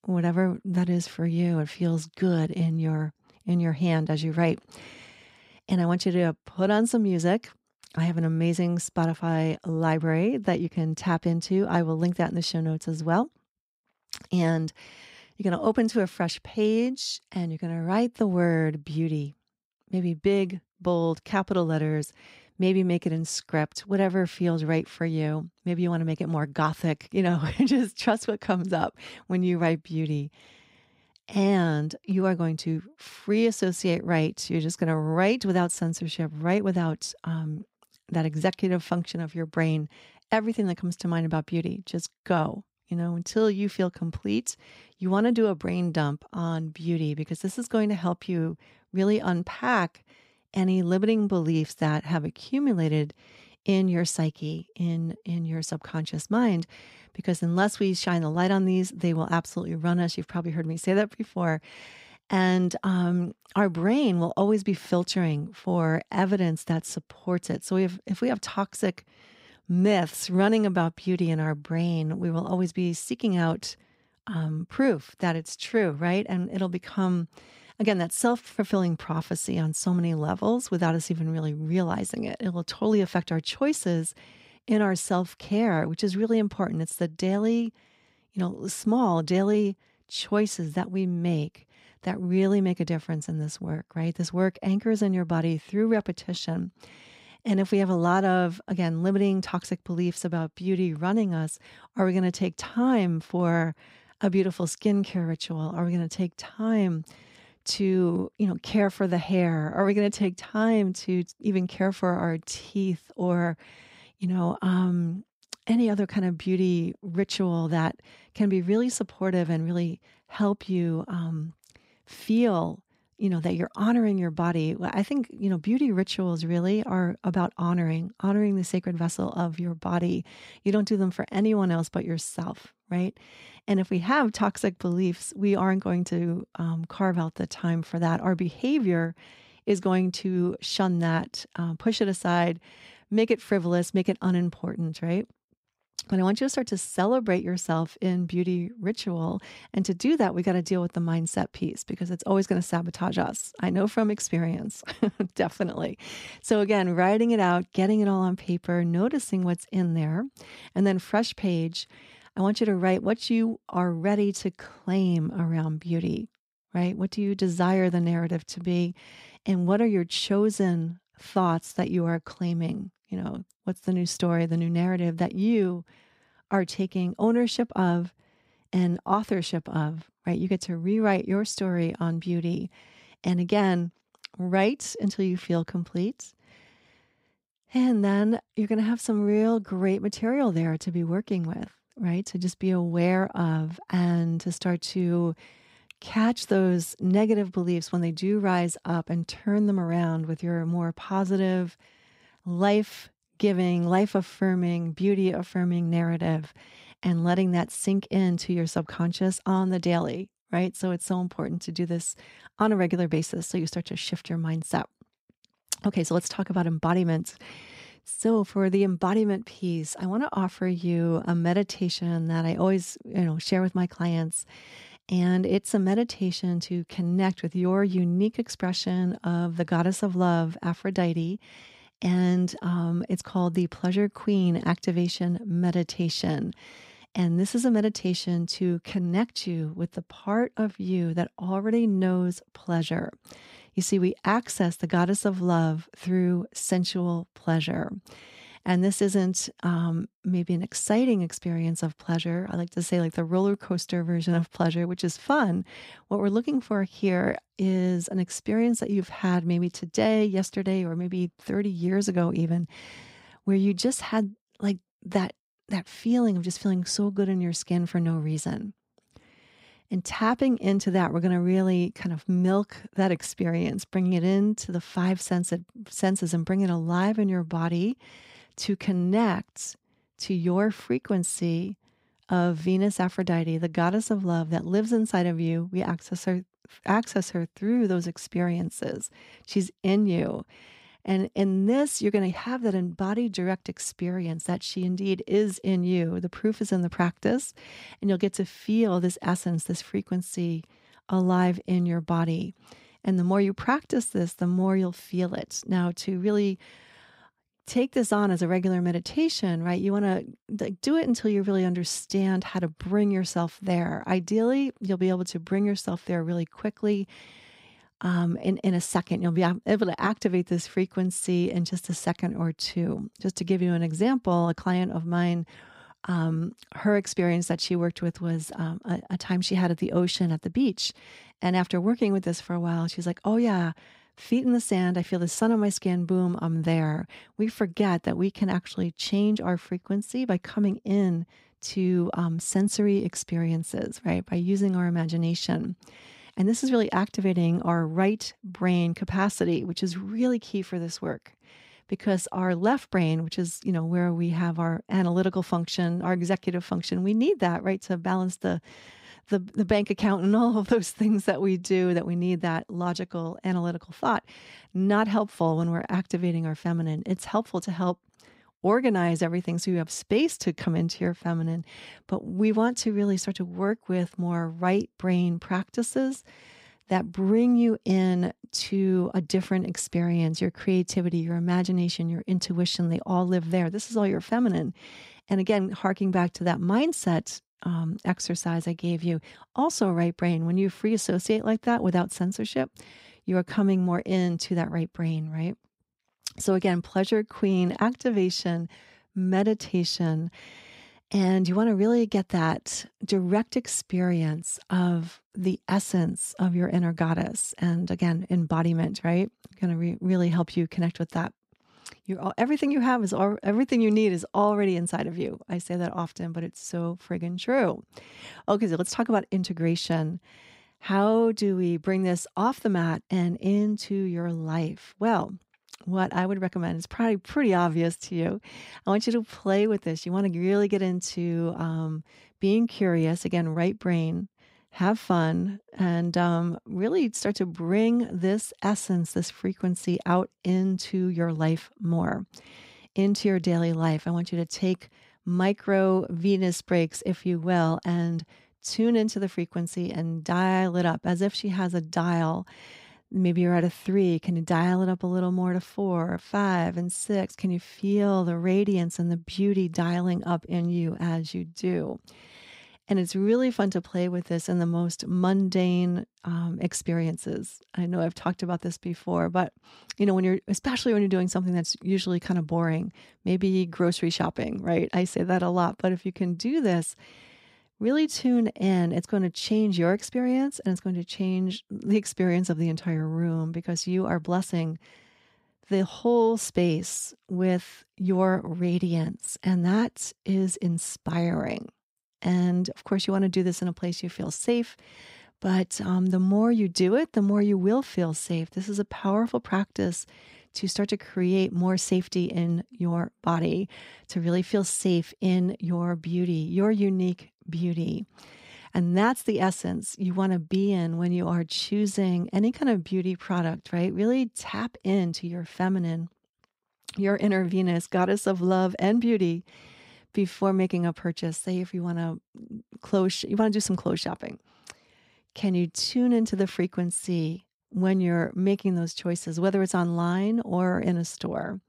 whatever that is for you it feels good in your in your hand as you write and i want you to put on some music i have an amazing spotify library that you can tap into i will link that in the show notes as well and you're going to open to a fresh page and you're going to write the word beauty, maybe big, bold, capital letters, maybe make it in script, whatever feels right for you. Maybe you want to make it more gothic, you know, just trust what comes up when you write beauty. And you are going to free associate right. You're just going to write without censorship, write without um, that executive function of your brain. Everything that comes to mind about beauty, just go you know until you feel complete you want to do a brain dump on beauty because this is going to help you really unpack any limiting beliefs that have accumulated in your psyche in in your subconscious mind because unless we shine the light on these they will absolutely run us you've probably heard me say that before and um our brain will always be filtering for evidence that supports it so if, if we have toxic Myths running about beauty in our brain, we will always be seeking out um, proof that it's true, right? And it'll become, again, that self fulfilling prophecy on so many levels without us even really realizing it. It will totally affect our choices in our self care, which is really important. It's the daily, you know, small daily choices that we make that really make a difference in this work, right? This work anchors in your body through repetition. And if we have a lot of, again limiting toxic beliefs about beauty running us, are we going to take time for a beautiful skincare ritual? Are we going to take time to you know care for the hair? Are we going to take time to even care for our teeth or you know um, any other kind of beauty ritual that can be really supportive and really help you um, feel? You know, that you're honoring your body. I think, you know, beauty rituals really are about honoring, honoring the sacred vessel of your body. You don't do them for anyone else but yourself, right? And if we have toxic beliefs, we aren't going to um, carve out the time for that. Our behavior is going to shun that, uh, push it aside, make it frivolous, make it unimportant, right? But I want you to start to celebrate yourself in beauty ritual. And to do that, we got to deal with the mindset piece because it's always going to sabotage us. I know from experience, definitely. So, again, writing it out, getting it all on paper, noticing what's in there. And then, fresh page, I want you to write what you are ready to claim around beauty, right? What do you desire the narrative to be? And what are your chosen thoughts that you are claiming? You know, what's the new story, the new narrative that you are taking ownership of and authorship of, right? You get to rewrite your story on beauty. And again, write until you feel complete. And then you're going to have some real great material there to be working with, right? To so just be aware of and to start to catch those negative beliefs when they do rise up and turn them around with your more positive life-giving life-affirming beauty-affirming narrative and letting that sink into your subconscious on the daily right so it's so important to do this on a regular basis so you start to shift your mindset okay so let's talk about embodiment so for the embodiment piece i want to offer you a meditation that i always you know share with my clients and it's a meditation to connect with your unique expression of the goddess of love aphrodite and um, it's called the Pleasure Queen Activation Meditation. And this is a meditation to connect you with the part of you that already knows pleasure. You see, we access the Goddess of Love through sensual pleasure. And this isn't um, maybe an exciting experience of pleasure. I like to say, like the roller coaster version of pleasure, which is fun. What we're looking for here is an experience that you've had maybe today, yesterday, or maybe thirty years ago, even, where you just had like that that feeling of just feeling so good in your skin for no reason. And tapping into that, we're going to really kind of milk that experience, bringing it into the five senses and bring it alive in your body to connect to your frequency of Venus Aphrodite the goddess of love that lives inside of you we access her access her through those experiences she's in you and in this you're going to have that embodied direct experience that she indeed is in you the proof is in the practice and you'll get to feel this essence this frequency alive in your body and the more you practice this the more you'll feel it now to really Take this on as a regular meditation, right? You want to do it until you really understand how to bring yourself there. Ideally, you'll be able to bring yourself there really quickly, um, in in a second. You'll be able to activate this frequency in just a second or two. Just to give you an example, a client of mine, um, her experience that she worked with was um, a, a time she had at the ocean at the beach, and after working with this for a while, she's like, "Oh yeah." feet in the sand i feel the sun on my skin boom i'm there we forget that we can actually change our frequency by coming in to um, sensory experiences right by using our imagination and this is really activating our right brain capacity which is really key for this work because our left brain which is you know where we have our analytical function our executive function we need that right to balance the the The bank account and all of those things that we do, that we need that logical analytical thought, not helpful when we're activating our feminine. It's helpful to help organize everything so you have space to come into your feminine. But we want to really start to work with more right brain practices that bring you in to a different experience, your creativity, your imagination, your intuition. they all live there. This is all your feminine. And again, harking back to that mindset, um, exercise I gave you, also right brain. When you free associate like that without censorship, you are coming more into that right brain, right? So again, pleasure queen activation, meditation, and you want to really get that direct experience of the essence of your inner goddess. And again, embodiment, right? Going to re- really help you connect with that. You're all, everything you have is all everything you need is already inside of you. I say that often, but it's so friggin' true. Okay, so let's talk about integration. How do we bring this off the mat and into your life? Well, what I would recommend is probably pretty obvious to you. I want you to play with this. You want to really get into um, being curious again, right brain. Have fun and um, really start to bring this essence, this frequency out into your life more, into your daily life. I want you to take micro Venus breaks, if you will, and tune into the frequency and dial it up as if she has a dial. Maybe you're at a three. Can you dial it up a little more to four, or five, and six? Can you feel the radiance and the beauty dialing up in you as you do? and it's really fun to play with this in the most mundane um, experiences i know i've talked about this before but you know when you're especially when you're doing something that's usually kind of boring maybe grocery shopping right i say that a lot but if you can do this really tune in it's going to change your experience and it's going to change the experience of the entire room because you are blessing the whole space with your radiance and that is inspiring and of course, you want to do this in a place you feel safe. But um, the more you do it, the more you will feel safe. This is a powerful practice to start to create more safety in your body, to really feel safe in your beauty, your unique beauty. And that's the essence you want to be in when you are choosing any kind of beauty product, right? Really tap into your feminine, your inner Venus, goddess of love and beauty. Before making a purchase, say if you want to close, you want to do some clothes shopping, can you tune into the frequency when you're making those choices, whether it's online or in a store,